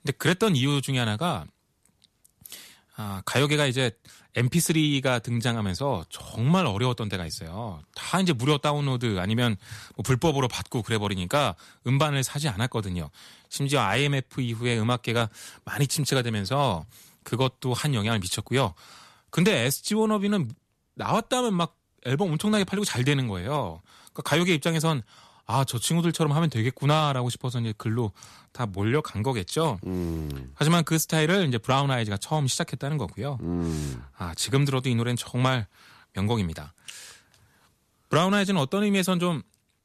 그랬던 이유 중에 하나가 아, 가요계가 이제 mp3가 등장하면서 정말 어려웠던 때가 있어요. 다 이제 무료 다운로드 아니면 뭐 불법으로 받고 그래 버리니까 음반을 사지 않았거든요. 심지어 imf 이후에 음악계가 많이 침체가 되면서 그것도 한 영향을 미쳤고요. 근데 SG 워너비는 나왔다면 막 앨범 엄청나게 팔리고 잘 되는 거예요. 그러니까 가요계 입장에선 아, 저 친구들처럼 하면 되겠구나라고 싶어서 이제 글로 다 몰려간 거겠죠. 음. 하지만 그 스타일을 이제 브라운 아이즈가 처음 시작했다는 거고요. 음. 아, 지금 들어도 이 노래는 정말 명곡입니다. 브라운 아이즈는 어떤 의미에선 좀